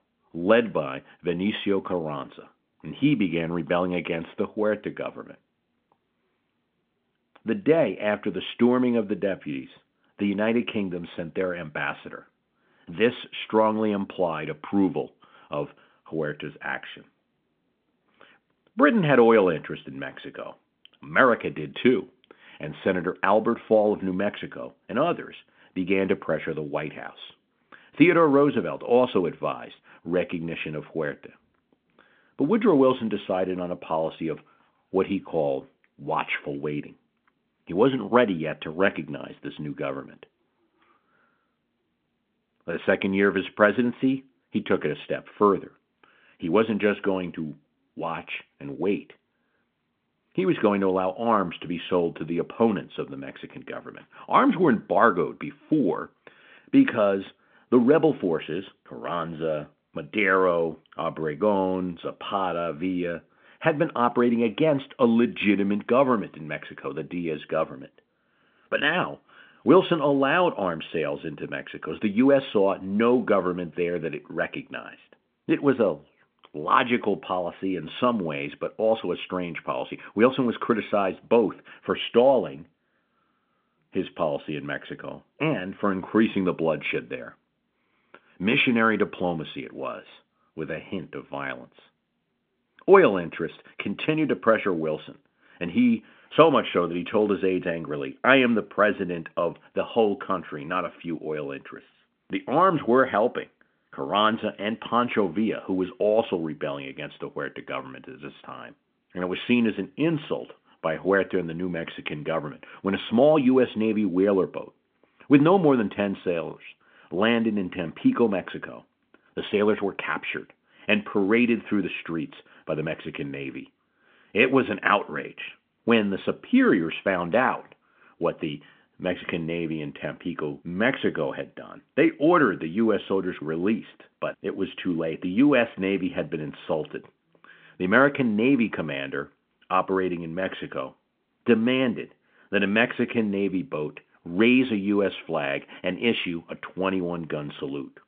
led by Venicio Carranza, and he began rebelling against the Huerta government. The day after the storming of the deputies, the United Kingdom sent their ambassador. This strongly implied approval of Huerta's action. Britain had oil interest in Mexico, America did too, and Senator Albert Fall of New Mexico and others. Began to pressure the White House. Theodore Roosevelt also advised recognition of Huerta. But Woodrow Wilson decided on a policy of what he called watchful waiting. He wasn't ready yet to recognize this new government. The second year of his presidency, he took it a step further. He wasn't just going to watch and wait. He was going to allow arms to be sold to the opponents of the Mexican government. Arms were embargoed before because the rebel forces Carranza, Madero, Obregón, Zapata, Villa had been operating against a legitimate government in Mexico, the Diaz government. But now, Wilson allowed arms sales into Mexico. As the U.S. saw no government there that it recognized. It was a Logical policy in some ways, but also a strange policy. Wilson was criticized both for stalling his policy in Mexico and for increasing the bloodshed there. Missionary diplomacy it was, with a hint of violence. Oil interests continued to pressure Wilson, and he so much so that he told his aides angrily, I am the president of the whole country, not a few oil interests. The arms were helping. Carranza and Pancho Villa, who was also rebelling against the Huerta government at this time. And it was seen as an insult by Huerta and the New Mexican government when a small U.S. Navy whaler boat with no more than 10 sailors landed in Tampico, Mexico. The sailors were captured and paraded through the streets by the Mexican Navy. It was an outrage when the superiors found out what the Mexican Navy in Tampico, Mexico had done. They ordered the U.S. soldiers released, but it was too late. The U.S. Navy had been insulted. The American Navy commander operating in Mexico demanded that a Mexican Navy boat raise a U.S. flag and issue a 21 gun salute.